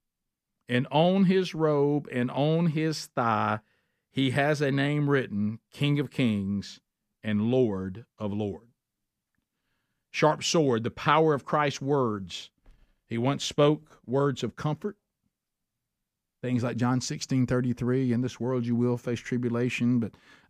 And on his robe and on his thigh, he has a name written King of Kings and Lord of Lords. Sharp sword, the power of Christ's words. He once spoke words of comfort. Things like John 16, 33, in this world you will face tribulation, but